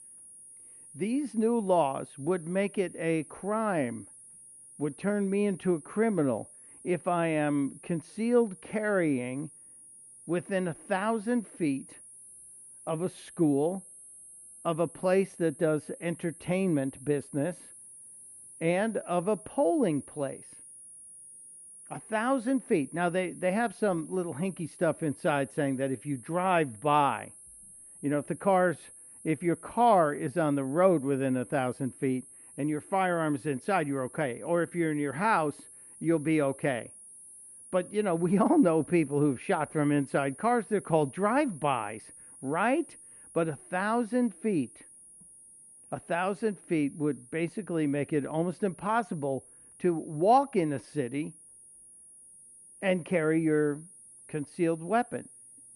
These new laws would make it a crime, would turn me into a criminal if I am concealed carrying within a thousand feet of a school, of a place that does entertainment business, and of a polling place a thousand feet now they, they have some little hinky stuff inside saying that if you drive by you know if the cars if your car is on the road within a thousand feet and your firearms inside you're okay or if you're in your house you'll be okay but you know we all know people who've shot from inside cars they're called drive-bys right but a thousand feet a thousand feet would basically make it almost impossible to walk in a city and carry your concealed weapon.